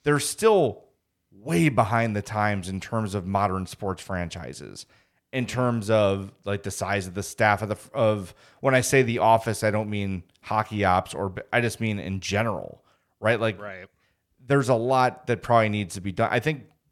they're still way behind the times in terms of modern sports franchises. In terms of like the size of the staff of the of when I say the office I don't mean hockey ops or I just mean in general, right? Like right. there's a lot that probably needs to be done. I think